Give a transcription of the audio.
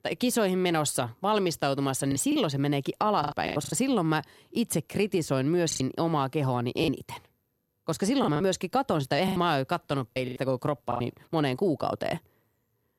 tai kisoihin menossa, valmistautumassa, niin silloin se meneekin alaspäin, koska silloin mä itse kritisoin myöskin omaa kehoani eniten. Koska silloin mä myöskin katon sitä, eihän mä oon kattonut peilistä koko kroppaa niin moneen kuukauteen.